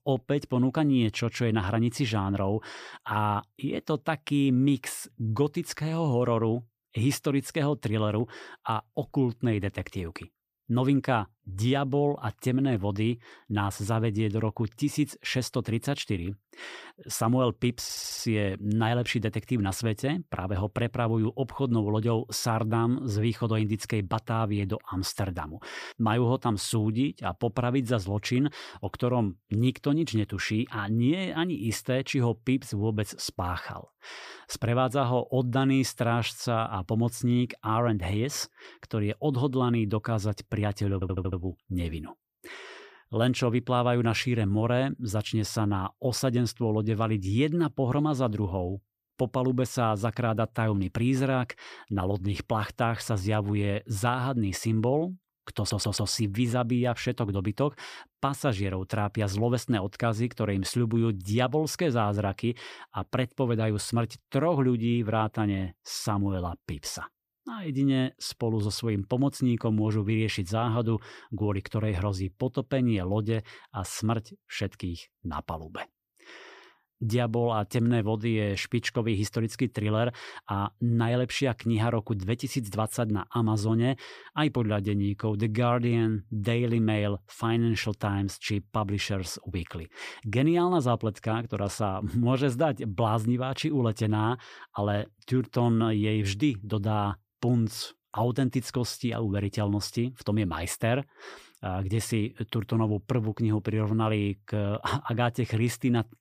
opäť ponúka niečo, čo je na hranici žánrov a je to taký mix gotického hororu, historického thrilleru a okultnej detektívky. Novinka. Diabol a temné vody nás zavedie do roku 1634. Samuel Pips je najlepší detektív na svete. Práve ho prepravujú obchodnou loďou Sardam z východoindickej Batávie do Amsterdamu. Majú ho tam súdiť a popraviť za zločin, o ktorom nikto nič netuší a nie je ani isté, či ho Pips vôbec spáchal. Sprevádza ho oddaný strážca a pomocník Arend Hayes, ktorý je odhodlaný dokázať priateľovú nevinu. Len čo vyplávajú na šíre more, začne sa na osadenstvo lode valiť jedna pohroma za druhou, po palube sa zakráda tajomný prízrak, na lodných plachtách sa zjavuje záhadný symbol, kto si vyzabíja všetok dobytok, pasažierov trápia zlovestné odkazy, ktoré im sľubujú diabolské zázraky a predpovedajú smrť troch ľudí vrátane Samuela Pipsa. A jedine spolu so svojím pomocníkom môžu vyriešiť záhadu, kvôli ktorej hrozí potopenie lode a smrť všetkých na palube. Diabol a temné vody je špičkový historický thriller a najlepšia kniha roku 2020 na Amazone aj podľa denníkov The Guardian, Daily Mail, Financial Times či Publishers Weekly. Geniálna zápletka, ktorá sa môže zdať bláznivá či uletená, ale Turton jej vždy dodá punc autentickosti a uveriteľnosti, v tom je majster, kde si Turtonovú prvú knihu prirovnali k Agáte Christy na